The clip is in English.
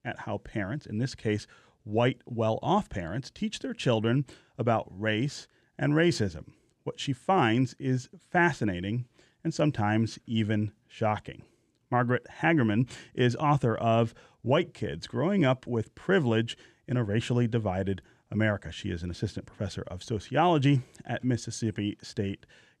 at how parents, in this case, white, well off parents, teach their children about race and racism. What she finds is fascinating and sometimes even shocking margaret hagerman is author of white kids growing up with privilege in a racially divided america she is an assistant professor of sociology at mississippi state